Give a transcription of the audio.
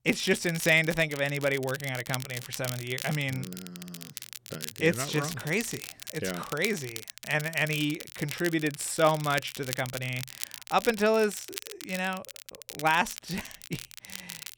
it's just insane to think of anybody working at a company for 70 years I mean uh, it's just wrong. crazy it's yeah. crazy and and he contributed so much to the company up until his you know last